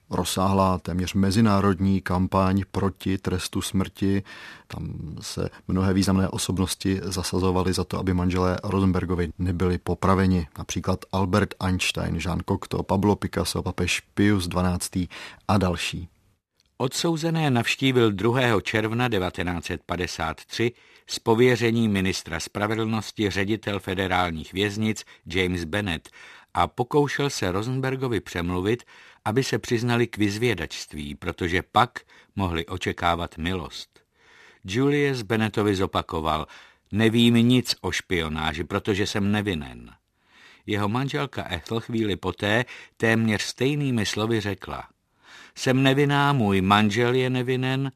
rozsáhla téměř mezinárodní kampaň proti trestu smrti. Tam se mnohé významné osobnosti zasazovaly za to, aby manželé Rosenbergovi nebyli popraveni. Například Albert Einstein, Jean Cocto, Pablo Picasso, papež Pius XII a další. Odsouzené navštívil 2. června 1953 s pověřením ministra spravedlnosti ředitel federálních věznic James Bennett a pokoušel se Rosenbergovi přemluvit, aby se přiznali k vyzvědačství, protože pak mohli očekávat milost. Julius Bennettovi zopakoval, nevím nic o špionáži, protože jsem nevinen. Jeho manželka Ethel chvíli poté téměř stejnými slovy řekla, jsem nevinná, můj manžel je nevinen,